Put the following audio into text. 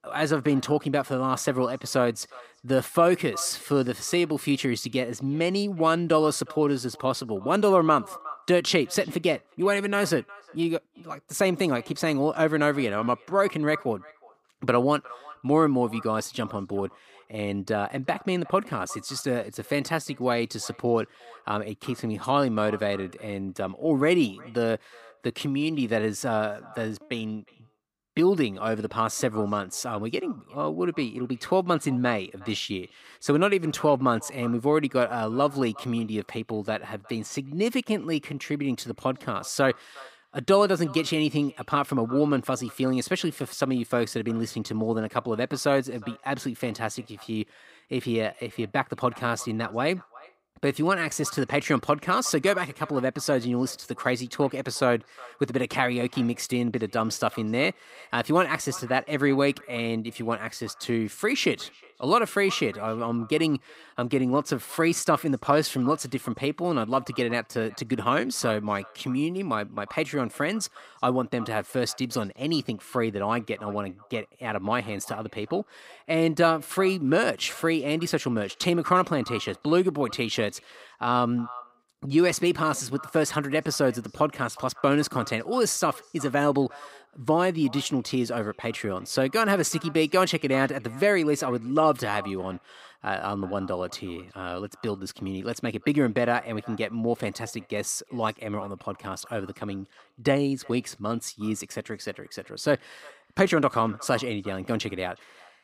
As I've been talking about for the last several episodes, the focus for the foreseeable future is to get as many one dollar supporters as possible. One dollar a month, dirt cheap, set and forget. You won't even notice it. You got like the same thing I keep saying all, over and over again. I'm a broken record. But I want more and more of you guys to jump on board and uh, and back me in the podcast. It's just a it's a fantastic way to support. Um, it keeps me highly motivated. And um, already the the community that, is, uh, that has that been building over the past several months. Uh, we're getting oh, what will it be? It'll be twelve months in May of this year. So we're not even twelve months, and we've already got a lovely community of people that have been significantly contributing to the podcast. So. A dollar doesn't get you anything apart from a warm and fuzzy feeling, especially for some of you folks that have been listening to more than a couple of episodes. It'd be absolutely fantastic if you, if you, if you back the podcast in that way. But if you want access to the Patreon podcast, so go back a couple of episodes and you'll listen to the Crazy Talk episode with a bit of karaoke mixed in, a bit of dumb stuff in there. Uh, if you want access to that every week, and if you want access to free shit. A lot of free shit. I, I'm, getting, I'm getting lots of free stuff in the post from lots of different people, and I'd love to get it out to, to good homes. So, my community, my, my Patreon friends, I want them to have first dibs on anything free that I get and I want to get out of my hands to other people. And uh, free merch, free anti social merch, Team ChronoPlan t shirts, Beluga Boy t shirts. Um, USB passes with the first hundred episodes of the podcast plus bonus content. All this stuff is available via the additional tiers over at Patreon. So go and have a sticky beat. Go and check it out. At the very least, I would love to have you on uh, on the one dollar tier. Uh, let's build this community. Let's make it bigger and better, and we can get more fantastic guests like Emma on the podcast over the coming days, weeks, months, years, etc., etc., etc. So Patreon.com/slash Andy Go and check it out